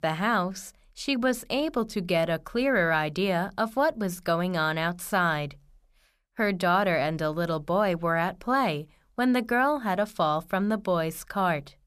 the house, she was able to get a clearer idea of what was going on outside. Her daughter and a little boy were at play when the girl had a fall from the boy's cart.